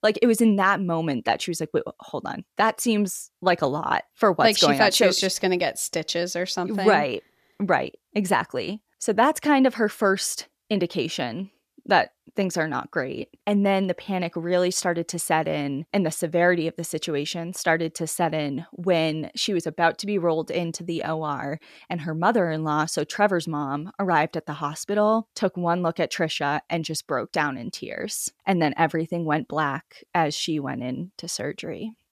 Like it was in that moment that she was like, Wait, hold on. That seems like a lot for what's like going on. She thought she was so, just gonna get stitches or something. Right. Right. Exactly. So that's kind of her first indication that things are not great and then the panic really started to set in and the severity of the situation started to set in when she was about to be rolled into the or and her mother-in-law so trevor's mom arrived at the hospital took one look at trisha and just broke down in tears and then everything went black as she went into surgery